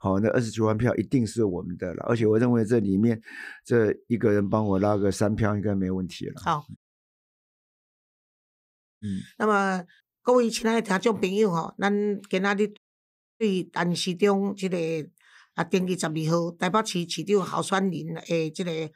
好，那二十九万票一定是我们的了。而且我认为这里面这一个人帮我拉个三票，应该没问题了。好，嗯，那么。各位亲爱的听众朋友、哦，吼，咱今仔日对陈市中这个啊登记十二号台北市市长候选林诶，这个